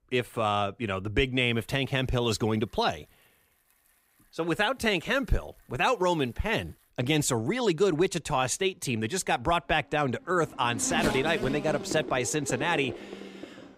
if uh, you know the big name if Tank Hempill is going to play. So without Tank Hempill, without Roman Penn, against a really good Wichita State team that just got brought back down to earth on Saturday night when they got upset by Cincinnati,